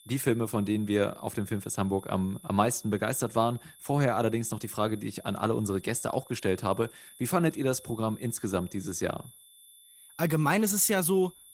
die Filme, von denen wir auf dem Filmfest Hamburg am, am meisten begeistert waren. Vorher allerdings noch die Frage, die ich an alle unsere Gäste auch gestellt habe. Wie fandet ihr das Programm insgesamt dieses Jahr? Allgemein ist es ja so,